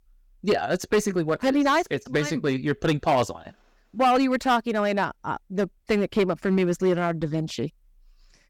Yeah, that's basically what. I mean, I, it's, it's basically you're putting pause on it. While you were talking, Elena, uh, the thing that came up for me was Leonardo da Vinci,